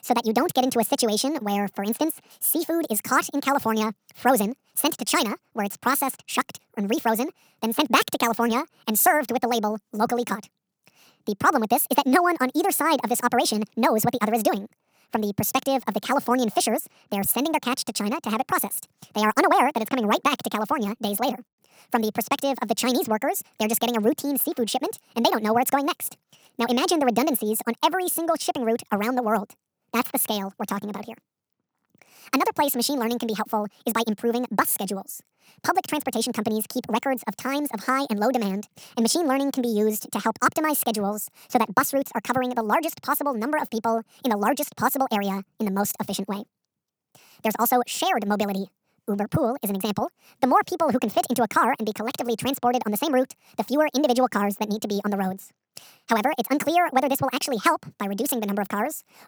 so that you don't get into a situation where, for instance, seafood is caught in California, frozen, sent to China, where it's processed, shucked, and refrozen, then sent back to California. And served with the label locally caught. The problem with this is that no one on either side of this operation knows what the other is doing. From the perspective of the Californian fishers, they're sending their catch to China to have it processed. They are unaware that it's coming right back to California days later. From the perspective of the Chinese workers, they're just getting a routine seafood shipment and they don't know where it's going next. Now imagine the redundancies on every single shipping route around the world. That's the scale we're talking about here. Another place machine learning can be helpful is by improving bus schedules. Public transportation companies keep records of times of high and low demand, and machine learning can be used to help optimize schedules so that bus routes are covering the largest possible number of people in the largest possible area in the most efficient way. There's also shared mobility Uber Pool is an example. The more people who can fit into a car and be collectively transported on the same route, the fewer individual cars that need to be on the roads. However, it's unclear whether this will actually help by reducing the number of cars,